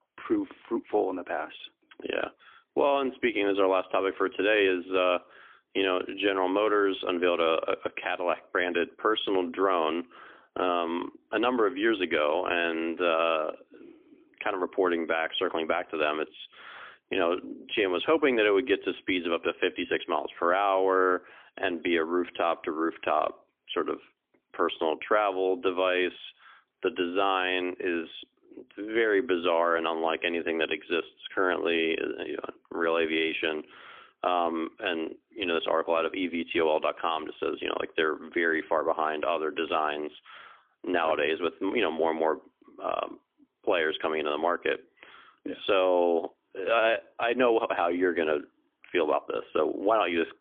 Prove fruitful in the past. Yeah. Well, and speaking as our last topic for today, is, uh, you know, General Motors unveiled a, a Cadillac branded personal drone um, a number of years ago and uh, kind of reporting back, circling back to them. It's, you know, GM was hoping that it would get to speeds of up to 56 miles per hour and be a rooftop to rooftop sort of personal travel device. The design is very bizarre and unlike anything that exists currently you know real aviation um and you know this article out of evtol.com just says you know like they're very far behind other designs nowadays sure. with you know more and more um, players coming into the market yeah. so i i know how you're going to feel about this. So why don't you just